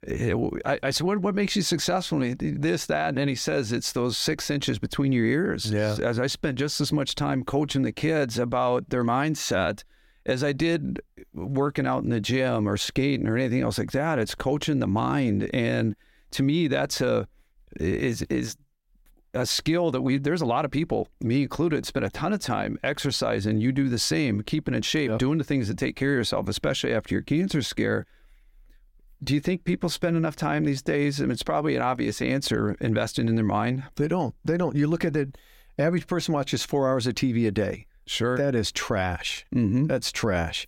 I, I said, what what makes you successful? He, this, that, and then he says it's those six inches between your ears. Yeah. As I spent just as much time coaching the kids about their mindset as I did working out in the gym or skating or anything else like that, it's coaching the mind. And to me, that's a is is a skill that we. There's a lot of people, me included, spent a ton of time exercising. You do the same, keeping in shape, yeah. doing the things that take care of yourself, especially after your cancer scare do you think people spend enough time these days I and mean, it's probably an obvious answer investing in their mind they don't they don't you look at the average person watches four hours of tv a day sure that is trash mm-hmm. that's trash